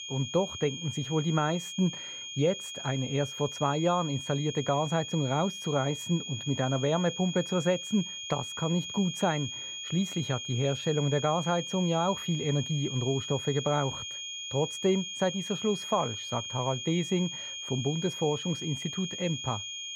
Und doch denken sich wohl die meisten, jetzt eine erst vor zwei Jahren installierte Gasheizung rauszureißen und mit einer Wärmepumpe zu ersetzen, das kann nicht gut sein. Schließlich hat die Herstellung der Gasheizung ja auch viel Energie und Rohstoffe gebraucht. Trotzdem sei dieser Schluss falsch, sagt Harald Desing vom Bundesforschungsinstitut Empa.